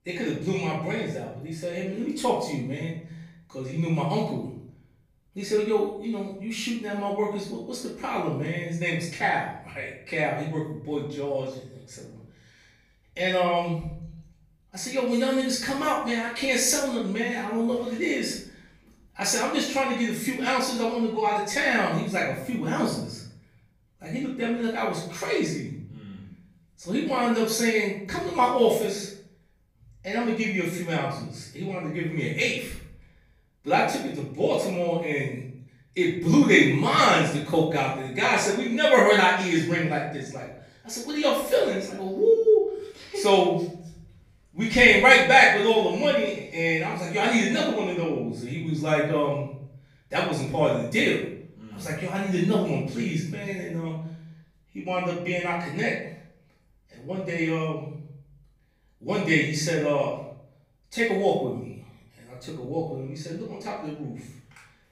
They could have blew my brains out. But he said, Hey, man, let me talk to you, man. Because he knew my uncle. He said, Yo, you know, you shooting at my workers. What, what's the problem, man? His name was Cal, right? Cal, he worked for Boy George, and you know, et cetera. And um, I said, Yo, when y'all niggas come out, man, I can't sell nothing, man. I don't know what it is. I said I'm just trying to get a few ounces. I want to go out of town. He was like a few ounces. Like he looked at me like I was crazy. Mm. So he wound up saying, "Come to my office and I'm going to give you a few ounces." He wanted to give me an eighth. But I took it to Baltimore and it blew their minds the coke out there. The guy said, "We never heard our ears ring like this." Like I said, "What are your feelings?" Like a woo. so we came right back with all the money, and I was like, "Yo, I need another one of those." And he was like, "Um, that wasn't part of the deal." Mm. I was like, "Yo, I need another one, please, man." And uh, he wound up being our connect. And one day, um, one day he said, "Uh, take a walk with me," and I took a walk with him. He said, "Look on top of the roof,"